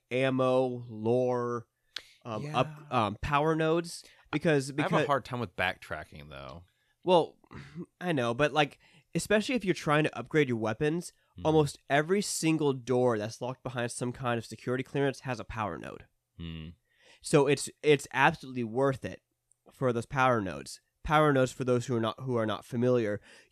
ammo, lore, um, yeah. up, um power nodes. Because, because I have a hard time with backtracking though well i know but like especially if you're trying to upgrade your weapons mm. almost every single door that's locked behind some kind of security clearance has a power node mm. so it's it's absolutely worth it for those power nodes power nodes for those who are not who are not familiar